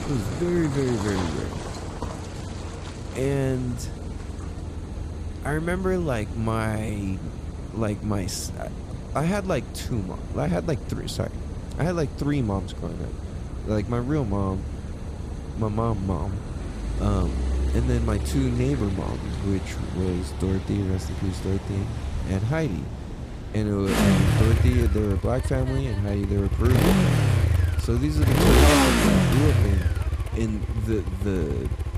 but it was very, very, very rare. And I remember, like, my like, my I had like two moms, I had like three, sorry, I had like three moms growing up, so like, my real mom, my mom, mom. um and then my two neighbor moms, which was Dorothy, rest in peace, Dorothy, and Heidi, and it, and Dorothy, they were a black family, and Heidi, they were a Peruvian family. So these are the two households that I grew up in, and the the